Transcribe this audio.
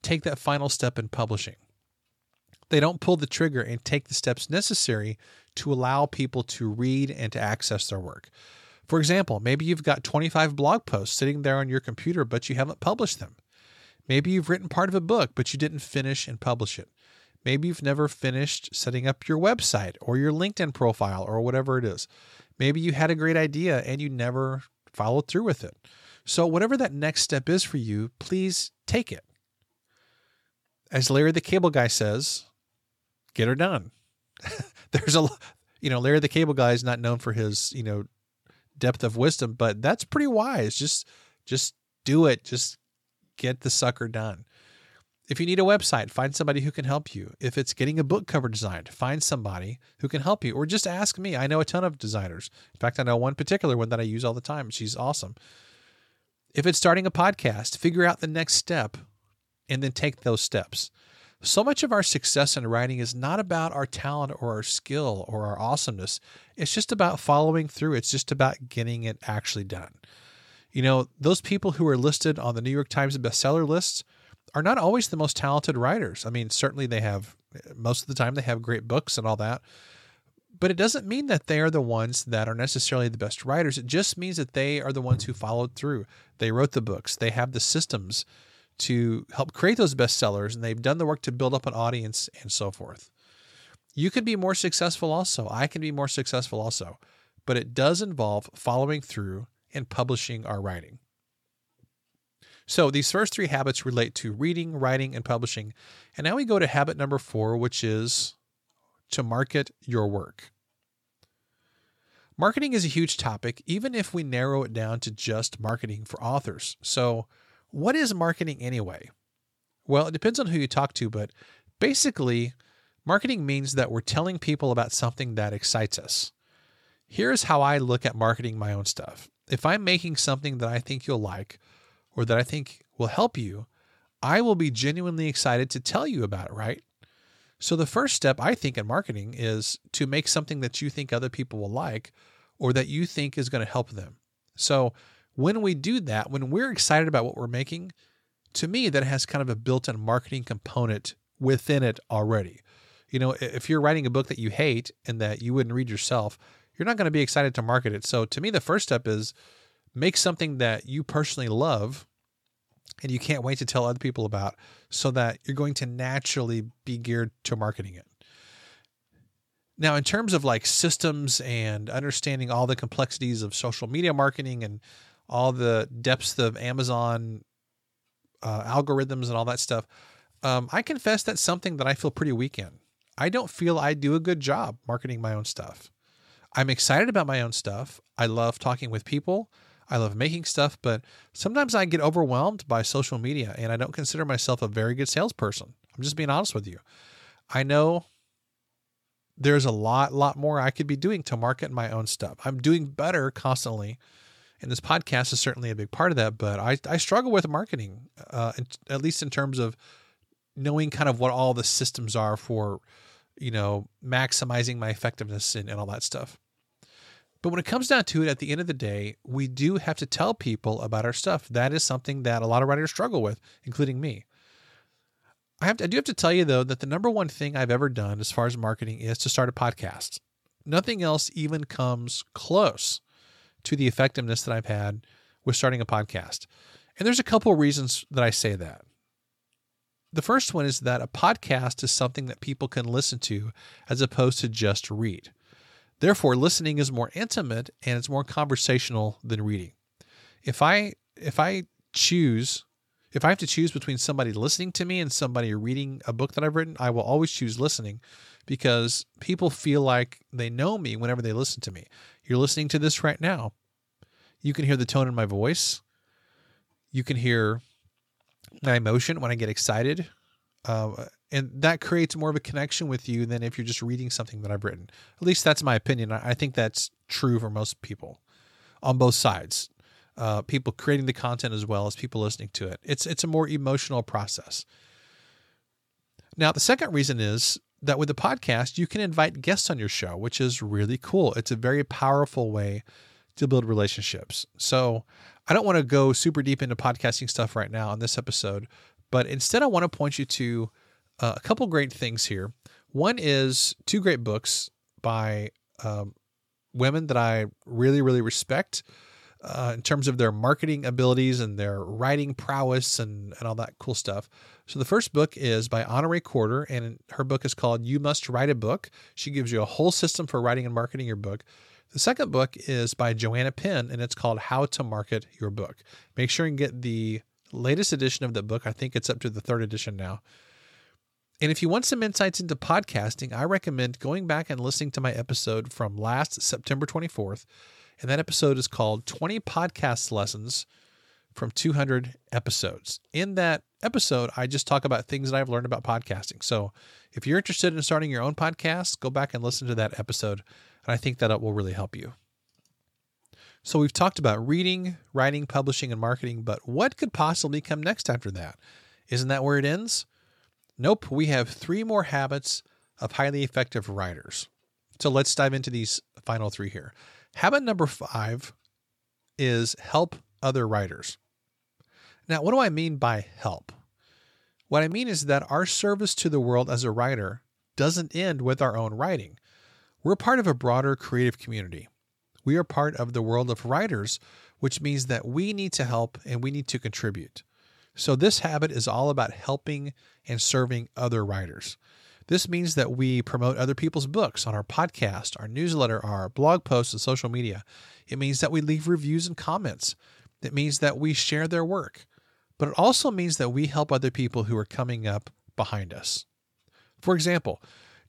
take that final step in publishing. They don't pull the trigger and take the steps necessary to allow people to read and to access their work. For example, maybe you've got 25 blog posts sitting there on your computer, but you haven't published them. Maybe you've written part of a book, but you didn't finish and publish it. Maybe you've never finished setting up your website or your LinkedIn profile or whatever it is. Maybe you had a great idea and you never followed through with it. So, whatever that next step is for you, please take it. As Larry the Cable Guy says, get her done. There's a lot, you know, Larry the Cable Guy is not known for his, you know, depth of wisdom, but that's pretty wise. Just just do it. Just get the sucker done. If you need a website, find somebody who can help you. If it's getting a book cover designed, find somebody who can help you. Or just ask me. I know a ton of designers. In fact, I know one particular one that I use all the time. She's awesome. If it's starting a podcast, figure out the next step. And then take those steps. So much of our success in writing is not about our talent or our skill or our awesomeness. It's just about following through. It's just about getting it actually done. You know, those people who are listed on the New York Times bestseller lists are not always the most talented writers. I mean, certainly they have most of the time they have great books and all that, but it doesn't mean that they are the ones that are necessarily the best writers. It just means that they are the ones who followed through. They wrote the books. They have the systems to help create those bestsellers and they've done the work to build up an audience and so forth. You could be more successful also. I can be more successful also. But it does involve following through and publishing our writing. So these first three habits relate to reading, writing, and publishing. And now we go to habit number four, which is to market your work. Marketing is a huge topic, even if we narrow it down to just marketing for authors. So what is marketing anyway? Well, it depends on who you talk to, but basically, marketing means that we're telling people about something that excites us. Here's how I look at marketing my own stuff. If I'm making something that I think you'll like or that I think will help you, I will be genuinely excited to tell you about it, right? So the first step I think in marketing is to make something that you think other people will like or that you think is going to help them. So, When we do that, when we're excited about what we're making, to me, that has kind of a built in marketing component within it already. You know, if you're writing a book that you hate and that you wouldn't read yourself, you're not going to be excited to market it. So, to me, the first step is make something that you personally love and you can't wait to tell other people about so that you're going to naturally be geared to marketing it. Now, in terms of like systems and understanding all the complexities of social media marketing and all the depths of Amazon uh, algorithms and all that stuff. Um, I confess that's something that I feel pretty weak in. I don't feel I do a good job marketing my own stuff. I'm excited about my own stuff. I love talking with people, I love making stuff, but sometimes I get overwhelmed by social media and I don't consider myself a very good salesperson. I'm just being honest with you. I know there's a lot, lot more I could be doing to market my own stuff. I'm doing better constantly and this podcast is certainly a big part of that but i, I struggle with marketing uh, at least in terms of knowing kind of what all the systems are for you know maximizing my effectiveness and, and all that stuff but when it comes down to it at the end of the day we do have to tell people about our stuff that is something that a lot of writers struggle with including me i, have to, I do have to tell you though that the number one thing i've ever done as far as marketing is to start a podcast nothing else even comes close to the effectiveness that I've had with starting a podcast. And there's a couple of reasons that I say that. The first one is that a podcast is something that people can listen to as opposed to just read. Therefore, listening is more intimate and it's more conversational than reading. If I if I choose if I have to choose between somebody listening to me and somebody reading a book that I've written, I will always choose listening because people feel like they know me whenever they listen to me. You're listening to this right now. You can hear the tone in my voice. You can hear my emotion when I get excited, uh, and that creates more of a connection with you than if you're just reading something that I've written. At least that's my opinion. I think that's true for most people, on both sides. Uh, people creating the content as well as people listening to it. It's it's a more emotional process. Now, the second reason is. That with the podcast, you can invite guests on your show, which is really cool. It's a very powerful way to build relationships. So, I don't want to go super deep into podcasting stuff right now on this episode, but instead, I want to point you to uh, a couple great things here. One is two great books by um, women that I really, really respect. Uh, in terms of their marketing abilities and their writing prowess and, and all that cool stuff so the first book is by honoré corder and her book is called you must write a book she gives you a whole system for writing and marketing your book the second book is by joanna penn and it's called how to market your book make sure and get the latest edition of the book i think it's up to the third edition now and if you want some insights into podcasting i recommend going back and listening to my episode from last september 24th and that episode is called 20 Podcast Lessons from 200 Episodes. In that episode, I just talk about things that I've learned about podcasting. So if you're interested in starting your own podcast, go back and listen to that episode. And I think that it will really help you. So we've talked about reading, writing, publishing, and marketing, but what could possibly come next after that? Isn't that where it ends? Nope, we have three more habits of highly effective writers. So let's dive into these final three here. Habit number five is help other writers. Now, what do I mean by help? What I mean is that our service to the world as a writer doesn't end with our own writing. We're part of a broader creative community. We are part of the world of writers, which means that we need to help and we need to contribute. So, this habit is all about helping and serving other writers. This means that we promote other people's books on our podcast, our newsletter, our blog posts and social media. It means that we leave reviews and comments. It means that we share their work. But it also means that we help other people who are coming up behind us. For example,